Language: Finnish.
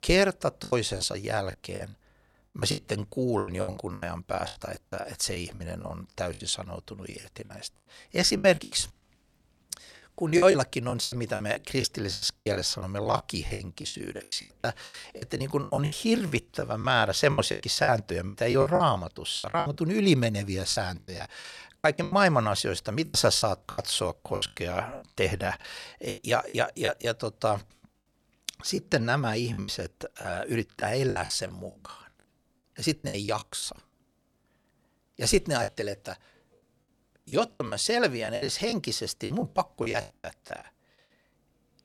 kerta toisensa jälkeen Mä sitten kuulen jonkun ajan päästä, että, että se ihminen on täysin sanoutunut irti näistä. Esimerkiksi kun joillakin on se, mitä me kristillisessä kielessä sanomme lakihenkisyydeksi. Että, että niin kun on hirvittävä määrä semmoisiakin sääntöjä, mitä ei ole raamatussa. Raamatun ylimeneviä sääntöjä. Kaiken maailman asioista, mitä sä saat katsoa, koskea, tehdä. Ja, ja, ja, ja, ja tota, sitten nämä ihmiset ä, yrittää elää sen mukaan. Ja sitten ne ei jaksa. Ja sitten ne ajattel, että jotta mä selviän edes henkisesti, niin mun pakko jättää tämä.